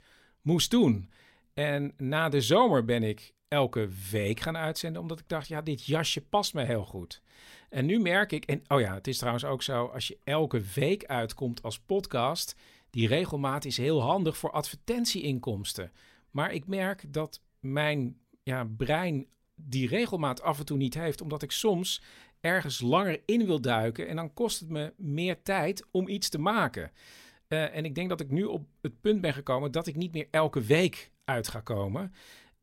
moest doen. En na de zomer ben ik elke week gaan uitzenden. Omdat ik dacht: ja, dit jasje past me heel goed. En nu merk ik. En oh ja, het is trouwens ook zo. Als je elke week uitkomt als podcast. Die regelmaat is heel handig voor advertentieinkomsten. Maar ik merk dat mijn. Ja, brein die regelmaat af en toe niet heeft, omdat ik soms ergens langer in wil duiken en dan kost het me meer tijd om iets te maken. Uh, en ik denk dat ik nu op het punt ben gekomen dat ik niet meer elke week uit ga komen.